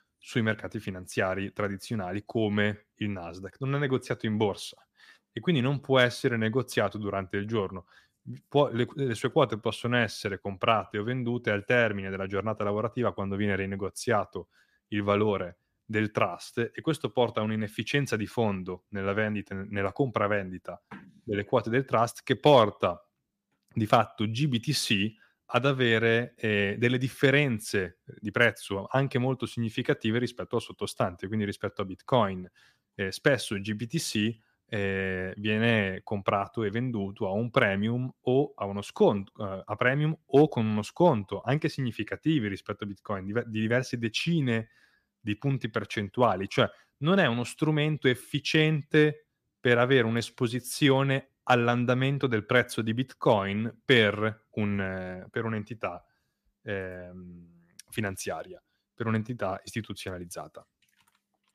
sui mercati finanziari tradizionali come il Nasdaq, non è negoziato in borsa e quindi non può essere negoziato durante il giorno. Pu- le-, le sue quote possono essere comprate o vendute al termine della giornata lavorativa quando viene rinegoziato il valore del trust e questo porta a un'inefficienza di fondo nella, vendita, nella compravendita delle quote del trust che porta di fatto GBTC ad avere eh, delle differenze di prezzo anche molto significative rispetto al sottostante, quindi rispetto a Bitcoin. Eh, spesso GBTC eh, viene comprato e venduto a un premium o a uno sconto eh, a premium o con uno sconto anche significativi rispetto a Bitcoin di, di diverse decine di punti percentuali, cioè non è uno strumento efficiente per avere un'esposizione all'andamento del prezzo di bitcoin per, un, per un'entità eh, finanziaria, per un'entità istituzionalizzata.